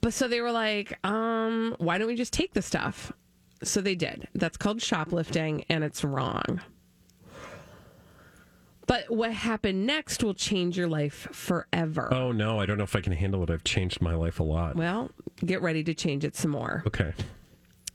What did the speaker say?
but so they were like um why don't we just take the stuff so they did that's called shoplifting and it's wrong but what happened next will change your life forever. Oh, no. I don't know if I can handle it. I've changed my life a lot. Well, get ready to change it some more. Okay.